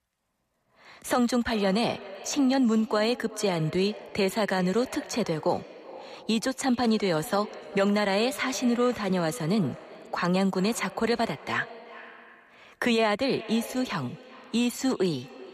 성종 8년에 식년 문과에 급제한 뒤 대사관으로 특채되고 이조 참판이 되어서 명나라에 사신으로 다녀와서는 광양군의 자코를 받았다. 그의 아들 이수형, 이수의,